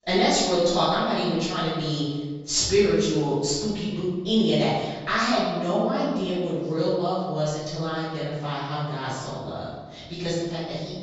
and that's real talk. I'm not even trying to be spiritual spooky book any of that i had no idea what real love was until i identified how god saw love because the fact that he